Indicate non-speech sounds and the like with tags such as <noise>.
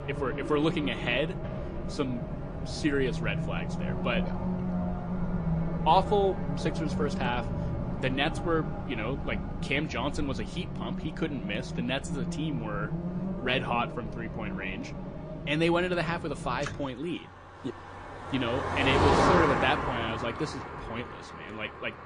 if we're if we're looking ahead, some serious red flags there. But yeah. awful Sixers first half the nets were you know like cam johnson was a heat pump he couldn't miss the nets as a team were red hot from three point range and they went into the half with a five point lead <laughs> yeah. you know and it was sort of at that point i was like this is pointless man like like